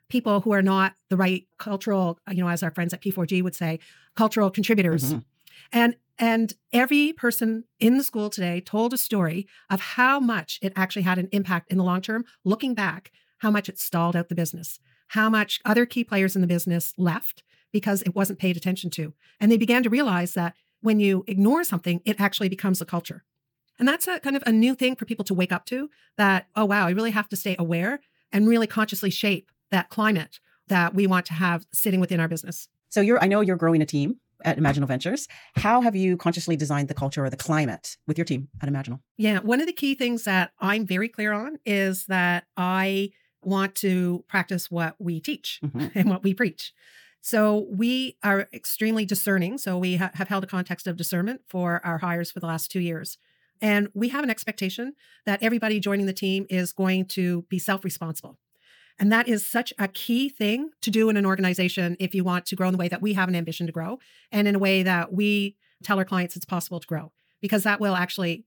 people who are not the right cultural uh, you know as our friends at P4G would say cultural contributors mm-hmm. and and every person in the school today, told a story of how much it actually had an impact in the long term. Looking back, how much it stalled out the business, how much other key players in the business left because it wasn't paid attention to. And they began to realize that when you ignore something, it actually becomes a culture. And that's a kind of a new thing for people to wake up to that oh wow i really have to stay aware and really consciously shape that climate that we want to have sitting within our business so you're i know you're growing a team at imaginal ventures how have you consciously designed the culture or the climate with your team at imaginal yeah one of the key things that i'm very clear on is that i Want to practice what we teach mm-hmm. and what we preach. So, we are extremely discerning. So, we ha- have held a context of discernment for our hires for the last two years. And we have an expectation that everybody joining the team is going to be self responsible. And that is such a key thing to do in an organization if you want to grow in the way that we have an ambition to grow and in a way that we tell our clients it's possible to grow, because that will actually